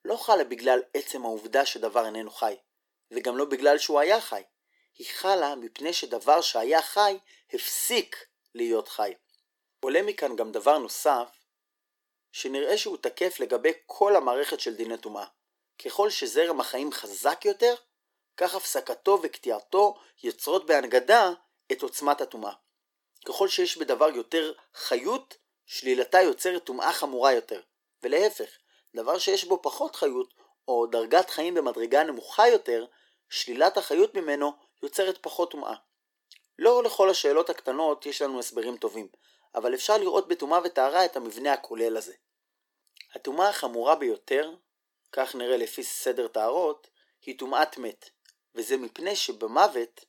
לא חלה בגלל עצם העובדה שדבר איננו חי, וגם לא בגלל שהוא היה חי. היא חלה מפני שדבר שהיה חי הפסיק להיות חי. עולה מכאן גם דבר נוסף, שנראה שהוא תקף לגבי כל המערכת של דיני טומאה. ככל שזרם החיים חזק יותר, כך הפסקתו וקטיעתו יוצרות בהנגדה את עוצמת הטומאה. ככל שיש בדבר יותר חיות, שלילתה יוצרת טומאה חמורה יותר, ולהפך, דבר שיש בו פחות חיות, או דרגת חיים במדרגה נמוכה יותר, שלילת החיות ממנו יוצרת פחות טומאה. לא לכל השאלות הקטנות יש לנו הסברים טובים, אבל אפשר לראות בטומאה וטהרה את המבנה הכולל הזה. הטומאה החמורה ביותר, כך נראה לפי סדר טהרות, היא טומאת מת. וזה מפני שבמוות